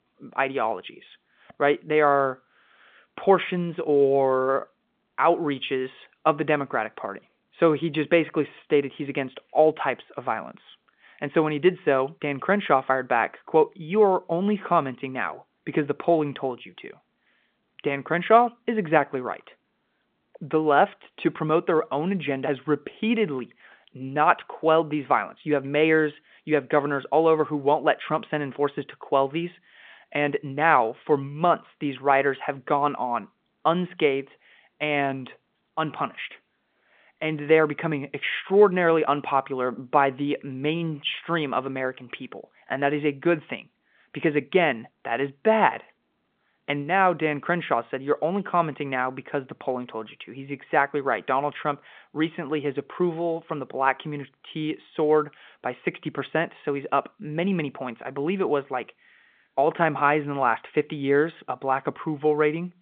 ideologies right they are portions or outreaches of the democratic party so he just basically stated he's against all types of violence and so when he did so dan crenshaw fired back quote you're only commenting now because the polling told you to dan crenshaw is exactly right the left to promote their own agenda has repeatedly not quelled these violence. You have mayors, you have governors all over who won't let Trump send in forces to quell these. And now, for months, these rioters have gone on unscathed and unpunished. And they are becoming extraordinarily unpopular by the mainstream of American people. And that is a good thing because, again, that is bad. And now, Dan Crenshaw said, You're only commenting now because the polling told you to. He's exactly right. Donald Trump recently, his approval from the black community soared by 60%. So he's up many, many points. I believe it was like all time highs in the last 50 years, a black approval rating.